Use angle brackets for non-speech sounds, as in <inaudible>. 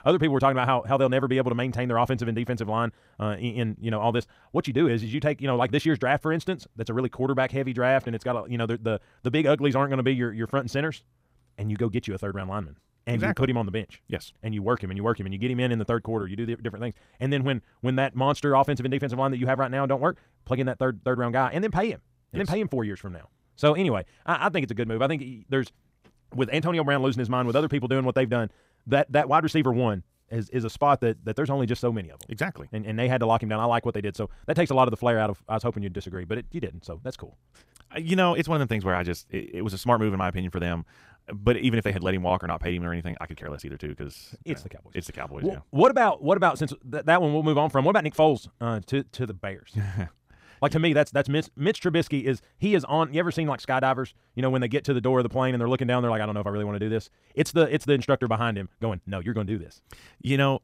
other people were talking about how how they'll never be able to maintain their offensive and defensive line uh, in you know all this. What you do is is you take you know like this year's draft for instance that's a really quarterback heavy draft and it's got a you know the the, the big uglies aren't going to be your your front and centers and you go get you a third round lineman and exactly. you put him on the bench yes and you work him and you work him and you get him in in the third quarter you do the different things and then when when that monster offensive and defensive line that you have right now don't work plug in that third third round guy and then pay him and yes. then pay him four years from now so anyway. I think it's a good move. I think there's with Antonio Brown losing his mind with other people doing what they've done, that that wide receiver one is is a spot that, that there's only just so many of them. Exactly. And and they had to lock him down. I like what they did. So that takes a lot of the flair out of I was hoping you'd disagree, but it you didn't. So that's cool. You know, it's one of them things where I just it, it was a smart move in my opinion for them but even if they had let him walk or not paid him or anything i could care less either too because it's know, the cowboys it's the cowboys well, yeah what about what about since th- that one we'll move on from what about nick Foles uh to to the bears <laughs> like yeah. to me that's that's mitch mitch trebisky is he is on you ever seen like skydivers you know when they get to the door of the plane and they're looking down they're like i don't know if i really want to do this it's the it's the instructor behind him going no you're going to do this you know,